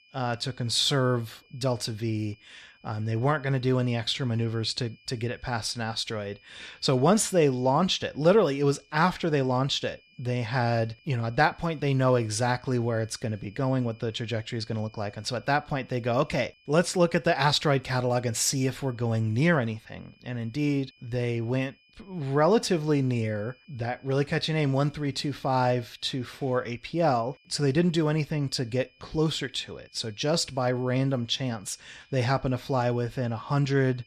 uh, to conserve delta v um, they weren't going to do any extra maneuvers to, to get it past an asteroid. So once they launched it, literally it was after they launched it. They had, you know, at that point they know exactly where it's going to be going, what the trajectory is going to look like. And so at that point they go, okay, let's look at the asteroid catalog and see if we're going near anything. And indeed they went. Relatively near that really catchy name one three two five two four APL, so they didn't do anything to get closer to it. So just by random chance, they happen to fly within a hundred,